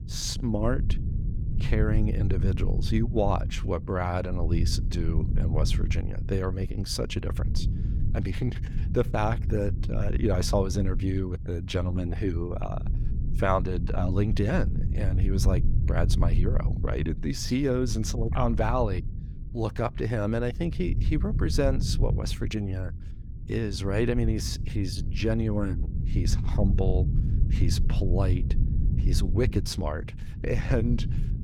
smart, caring individuals. You watch what Brad and Elise do in West Virginia. They are making such a difference. I mean, the fact that uh, you know, I saw his interview with the gentleman who uh, founded uh, LinkedIn, and he was like, "Brad's my hero." Right? Did these CEOs in Silicon Valley look up to him, and I think he he represents what West Virginia is right i mean he's he's genuine he's humble he's polite he's wicked smart and